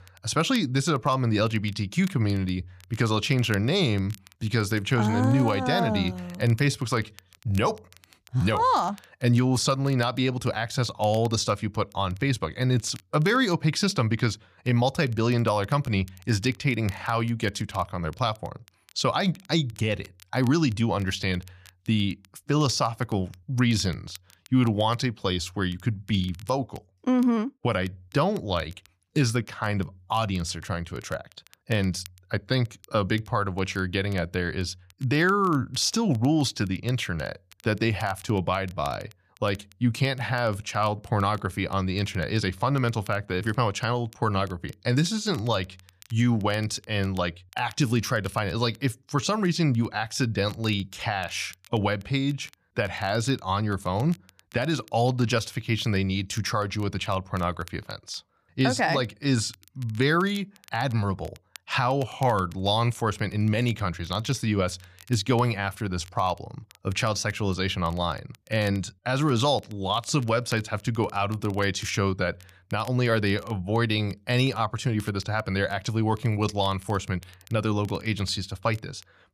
especially this is a problem in the lgbtq community because they'll change their name because they've chosen oh. a new identity and facebook's like nope no. Nope. Huh. And you will suddenly not be able to access all the stuff you put on Facebook. And it's a very opaque system because a multi billion dollar company is dictating how you get to talk on their platform. So I, I get it. I really do understand the philosophical reasons you would want a place where you could be vocal. Mm-hmm. What I don't like is the kind of audience they're trying to attract. And I think a big part of what you're getting at there is there are still rules to the internet that they have to abide by like you can't have child pornography on the internet it is a fundamental fact that if you're found with child pornography and this isn't like you went and like actively tried to find it it's like if for some reason you accidentally cache a web page that has it on your phone that is all the justification they need to charge you with the child pornography offense is okay. like is very admirable how hard law enforcement in many countries not just the US is going after this problem of child sexualization online and as a result lots of websites have to go out of their way to show that not only are they avoiding any opportunity for this to happen they're actively working with law enforcement and other local agencies to fight this